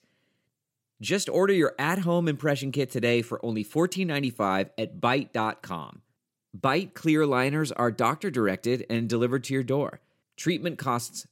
Just order your at home impression kit today for only $14.95 at bite.com. Bite clear liners are doctor directed and delivered to your door. Treatment costs